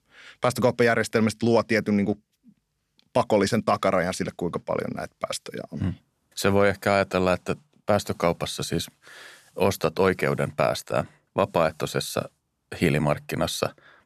se luo tietyn niin pakollisen takarajan sille, kuinka paljon näitä päästöjä on. Se voi ehkä ajatella, että päästökaupassa siis ostat oikeuden päästää vapaaehtoisessa hiilimarkkinassa